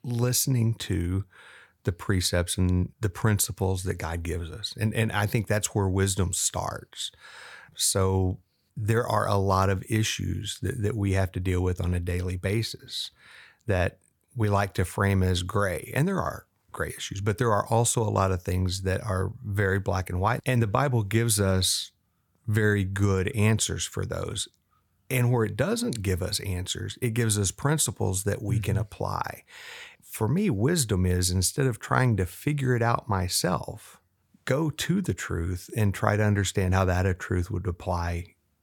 listening to the precepts and the principles that God gives us. And and I think that's where wisdom starts. So. There are a lot of issues that, that we have to deal with on a daily basis that we like to frame as gray. And there are gray issues, but there are also a lot of things that are very black and white. And the Bible gives us very good answers for those. And where it doesn't give us answers, it gives us principles that we can apply. For me, wisdom is instead of trying to figure it out myself, go to the truth and try to understand how that a truth would apply.